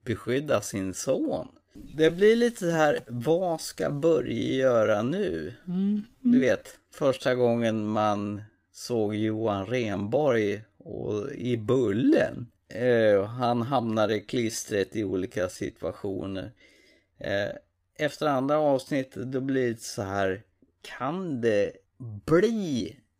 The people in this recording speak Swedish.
beskydda sin son. Det blir lite så här, vad ska börja göra nu? Du vet, första gången man såg Johan Renborg och, i Bullen. Han hamnade i klistret i olika situationer. Efter andra avsnittet då blir det så här, kan det bli